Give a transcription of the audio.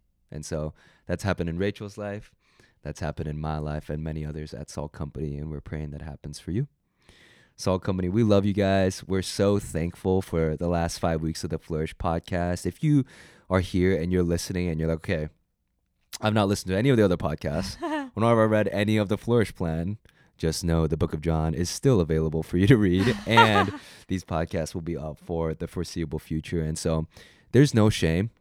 And so that's happened in Rachel's life. That's happened in my life and many others at Salt Company. And we're praying that happens for you. Salt Company, we love you guys. We're so thankful for the last five weeks of the Flourish podcast. If you are here and you're listening and you're like, okay, I've not listened to any of the other podcasts or not have I read any of the Flourish plan. Just know the book of John is still available for you to read. And these podcasts will be up for the foreseeable future. And so there's no shame.